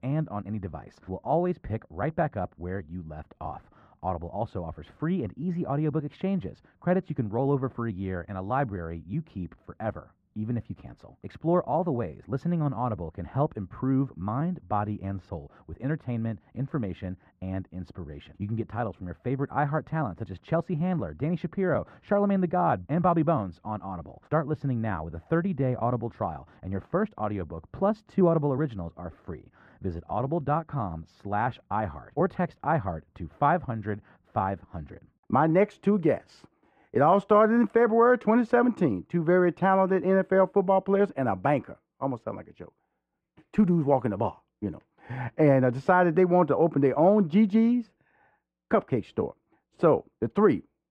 and on any device. We'll always pick right back up where you left off. Audible also offers free and easy audiobook exchanges, credits you can roll over for a year, and a library you keep forever. Even if you cancel, explore all the ways listening on Audible can help improve mind, body, and soul with entertainment, information, and inspiration. You can get titles from your favorite iHeart talents such as Chelsea Handler, Danny Shapiro, Charlemagne the God, and Bobby Bones on Audible. Start listening now with a 30-day Audible trial, and your first audiobook plus two Audible originals are free. Visit audible.com/iheart or text iheart to 500, 500 My next two guests. It all started in February 2017. Two very talented NFL football players and a banker. Almost sound like a joke. Two dudes walking the bar, you know. And uh, decided they wanted to open their own Gigi's cupcake store. So the three,